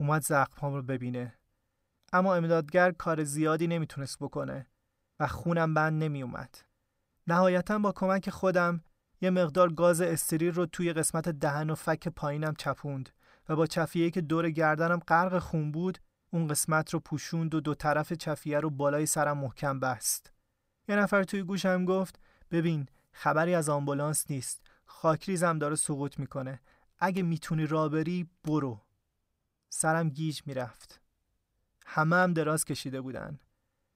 اومد زقپام رو ببینه. اما امدادگر کار زیادی نمیتونست بکنه و خونم بند اومد نهایتا با کمک خودم یه مقدار گاز استریل رو توی قسمت دهن و فک پایینم چپوند و با چفیه که دور گردنم غرق خون بود اون قسمت رو پوشوند و دو طرف چفیه رو بالای سرم محکم بست یه نفر توی گوشم گفت ببین خبری از آمبولانس نیست خاکریزم داره سقوط میکنه اگه میتونی رابری برو سرم گیج میرفت همه هم دراز کشیده بودن.